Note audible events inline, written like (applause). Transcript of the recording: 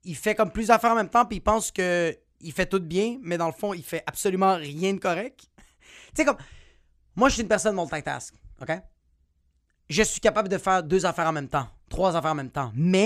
il fait comme plus d'affaires en même temps puis il pense que il fait tout bien, mais dans le fond il fait absolument rien de correct. (laughs) tu sais comme moi je suis une personne multitask, ok Je suis capable de faire deux affaires en même temps, trois affaires en même temps,